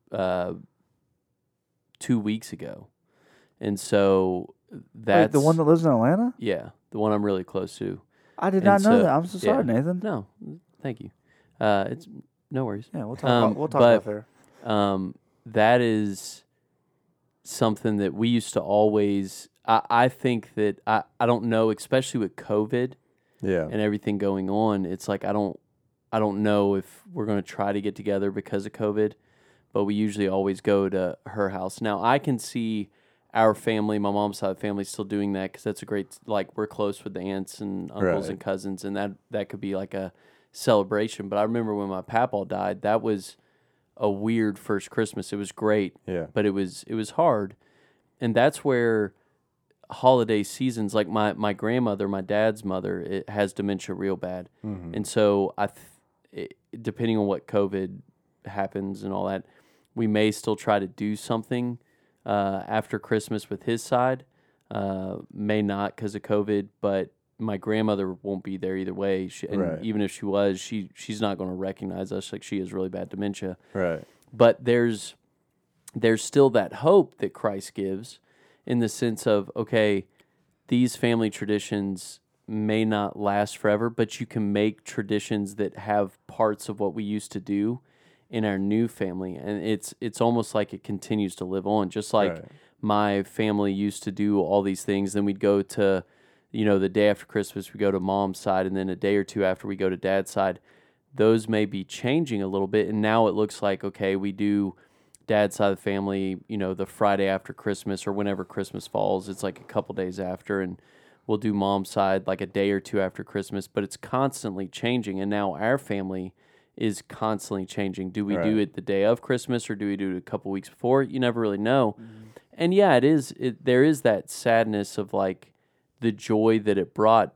uh, two weeks ago, and so that's... Wait, the one that lives in Atlanta. Yeah, the one I'm really close to. I did and not so, know that. I'm so yeah. sorry, Nathan. No, thank you. Uh It's no worries. Yeah, we'll talk. Um, about, we'll talk but, about there. Um, That is something that we used to always. I I think that I, I don't know, especially with COVID yeah. and everything going on it's like i don't i don't know if we're gonna try to get together because of covid but we usually always go to her house now i can see our family my mom's side of the family still doing that because that's a great like we're close with the aunts and uncles right. and cousins and that that could be like a celebration but i remember when my papaw died that was a weird first christmas it was great yeah. but it was it was hard and that's where. Holiday seasons, like my my grandmother, my dad's mother, it has dementia real bad, mm-hmm. and so I, th- it, depending on what COVID happens and all that, we may still try to do something uh, after Christmas with his side, uh, may not because of COVID, but my grandmother won't be there either way, she, and right. even if she was, she she's not going to recognize us, like she has really bad dementia, right? But there's there's still that hope that Christ gives in the sense of okay these family traditions may not last forever but you can make traditions that have parts of what we used to do in our new family and it's it's almost like it continues to live on just like right. my family used to do all these things then we'd go to you know the day after christmas we go to mom's side and then a day or two after we go to dad's side those may be changing a little bit and now it looks like okay we do Dad's side of the family, you know, the Friday after Christmas or whenever Christmas falls, it's like a couple days after. And we'll do mom's side like a day or two after Christmas, but it's constantly changing. And now our family is constantly changing. Do we right. do it the day of Christmas or do we do it a couple weeks before? You never really know. Mm-hmm. And yeah, it is, it, there is that sadness of like the joy that it brought,